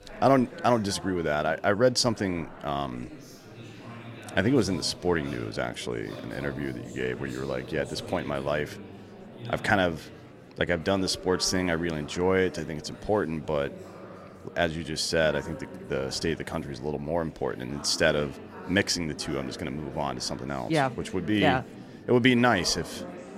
I don't, I don't disagree with that. I, I read something. Um, I think it was in the sporting news, actually an interview that you gave where you were like, yeah, at this point in my life, I've kind of like, I've done the sports thing. I really enjoy it. I think it's important. But as you just said, I think the, the state of the country is a little more important. And instead of mixing the two i'm just going to move on to something else yeah. which would be yeah. it would be nice if